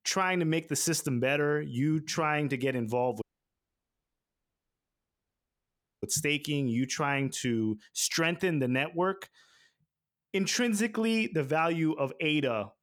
trying to make the system better, you trying to get involved with staking, you trying to strengthen the network intrinsically the value of ada